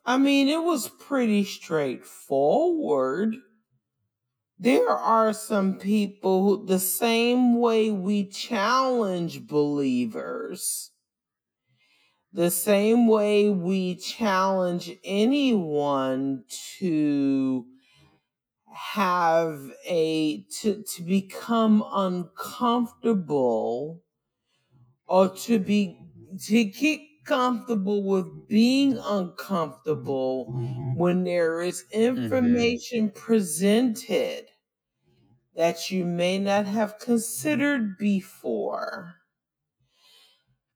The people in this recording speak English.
i mean it was pretty straightforward there are some people who, the same way we challenge believers the same way we challenge anyone to have a to, to become uncomfortable or to be to get comfortable with being uncomfortable when there is information mm-hmm. presented that you may not have considered before